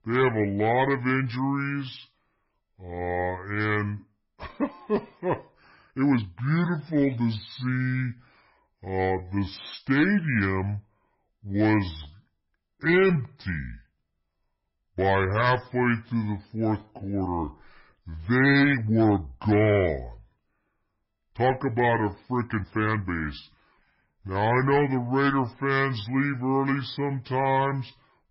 They have a lot of injuries. Uh, and it was beautiful to see uh, the stadium was empty by halfway through the fourth quarter, they were gone. Talk about a freaking fan base. Now, I know the Raider fans leave early sometimes,